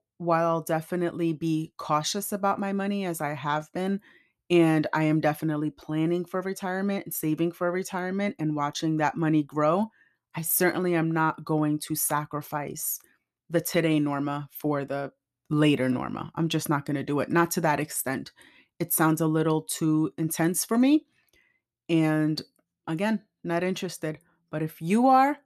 while I'll definitely be cautious about my money as I have been, and I am definitely planning for retirement and saving for retirement and watching that money grow. I certainly am not going to sacrifice the today Norma for the later Norma. I'm just not going to do it, not to that extent. It sounds a little too intense for me. And again, not interested. But if you are,